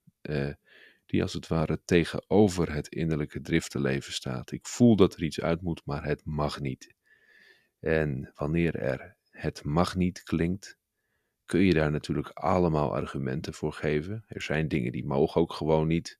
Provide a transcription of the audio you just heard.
Uh, die als het ware tegenover het innerlijke driftenleven staat. Ik voel dat er iets uit moet, maar het mag niet. En wanneer er het mag niet klinkt. kun je daar natuurlijk allemaal argumenten voor geven. Er zijn dingen die mogen ook gewoon niet